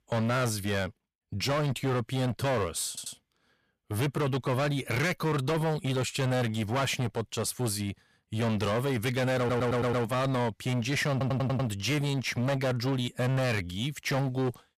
o nazwie Joint European Torus wyprodukowali rekordową ilość energii właśnie podczas fuzji jądrowej. Wygenerowano 59 MJ energii w ciągu